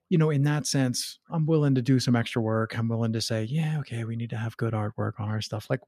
you know in that sense i'm willing to do some extra work i'm willing to say yeah okay we need to have good artwork on our stuff like